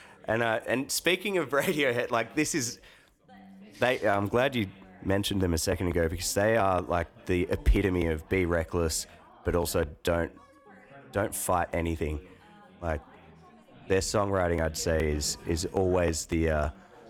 And uh, and speaking of Radiohead, like this is, they. I'm glad you mentioned them a second ago because they are like the epitome of be reckless, but also don't don't fight anything. Like their songwriting, I'd say is is always the. Uh,